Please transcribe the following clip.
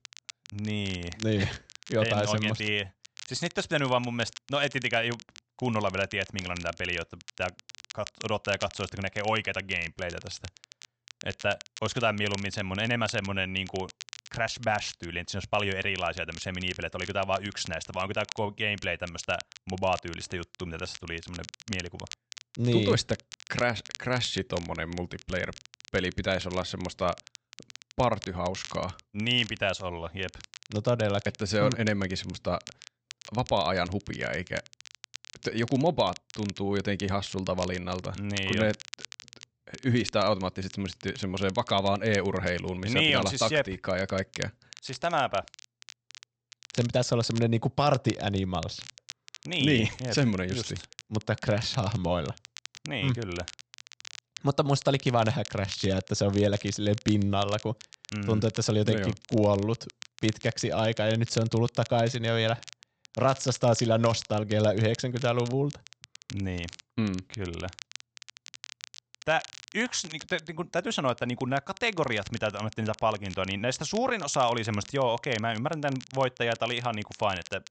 Niin. Niin, jotain en semmoista. Tii. Siis nyt olisi pitänyt vaan mun mielestä, no et ei kunnolla vielä tiedä, että minkälainen tämä peli on, että katsoisi, kun näkee oikeita gameplaytä tästä että olisiko tämä mieluummin semmoinen, enemmän semmoinen niin kuin Crash Bash-tyyli, että siinä olisi paljon erilaisia tämmöisiä minipelejä, oliko tämä vain yksi näistä, vai onko tämä koko gameplay tämmöistä moba tyylistä juttua, mitä tässä tuli semmoinen mielikuva. Niin. Tutuista Crash, Crashi, multiplayer-peli pitäisi olla semmoista partyhauskaa. Niin pitäisi olla, jep. No todellakin. Että se on mm. enemmänkin semmoista vapaa-ajan hupia, eikä että joku moba tuntuu jotenkin hassulta valinnalta. Niin, kun jo. ne, yhdistää automaattisesti semmoiseen vakavaan e-urheiluun, missä niin, pitää on olla siis taktiikkaa jep. ja kaikkea. Siis tämäpä. Sen pitäisi olla semmoinen niin kuin party animals. Niin, niin semmoinen justin. just. Mutta crash-hahmoilla. Niin, mm. kyllä. Mutta musta oli kiva nähdä crashia, että se on vieläkin silleen pinnalla, kun mm-hmm. tuntuu, että se oli jotenkin niin, kuollut pitkäksi aikaa ja nyt se on tullut takaisin ja vielä ratsastaa sillä nostalgialla 90-luvulta. Niin, mm. kyllä. Tämä Yksi, niin, niin, niin, niin, täytyy sanoa, että niin, kun nämä kategoriat, mitä annettiin niitä palkintoja, niin näistä suurin osa oli semmoista, joo, okei, mä ymmärrän tämän voittajaa, että oli ihan niin, kuin fine, että